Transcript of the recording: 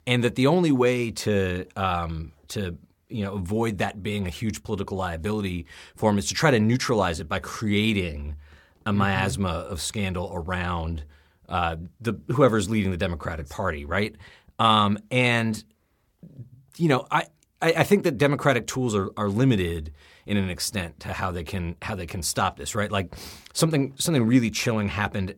and that the only way to um, to you know avoid that being a huge political liability for him is to try to neutralize it by creating a miasma mm-hmm. of scandal around uh, the is leading the Democratic Party, right? Um, and you know, I I, I think that Democratic tools are, are limited in an extent to how they can how they can stop this, right? Like something something really chilling happened